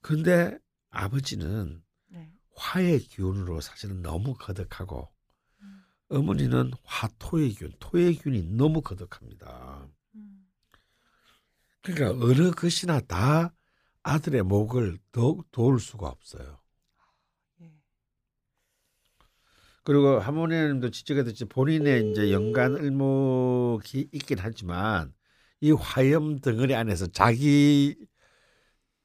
근데 네. 아버지는 네. 화의 기운으로 사실은 너무 거득하고, 음. 어머니는 화토의 균, 토의 균이 기운, 너무 거득합니다. 음. 그러니까 어느 것이나 다 아들의 목을 더 도울 수가 없어요. 그리고 하모니아님도 지적했듯이 본인의 이제 연간 을목이 있긴 하지만 이 화염 등을 안에서 자기,